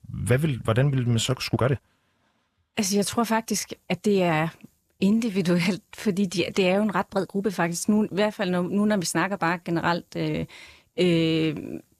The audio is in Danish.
Hvad vil, hvordan ville man så skulle gøre det? Altså, jeg tror faktisk, at det er individuelt, fordi det er jo en ret bred gruppe faktisk. Nu, I hvert fald nu, når vi snakker bare generelt. Øh, øh,